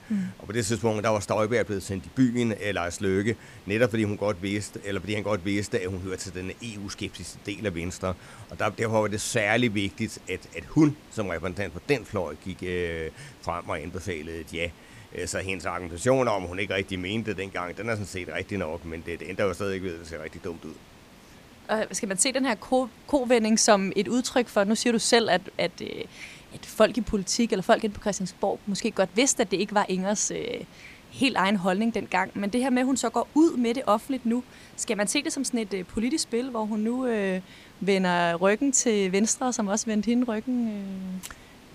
Og på det tidspunkt, der var Støjberg blevet sendt i byen af Lars Løkke, netop fordi, hun godt vidste, eller fordi han godt vidste, at hun hører til den EU-skeptiske del af Venstre. Og der, derfor var det særlig vigtigt, at, at hun som repræsentant for den fløj gik øh, frem og anbefalede at ja. Så hendes argumentation om, at hun ikke rigtig mente det dengang, den er sådan set rigtig nok, men det, ændrer jo stadig ved, at det ser rigtig dumt ud. Og skal man se den her kovending som et udtryk for nu siger du selv, at, at et folk i politik eller folk inden på Christiansborg, måske godt vidste, at det ikke var Ingers øh, helt egen holdning dengang. Men det her med, at hun så går ud med det offentligt nu. Skal man se det som sådan et politisk spil, hvor hun nu øh, vender ryggen til venstre som også vendte hende ryggen? Øh